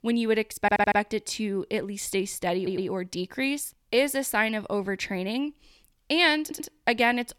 when you would expect it to at least stay steady or decrease is a sign of overtraining and again it's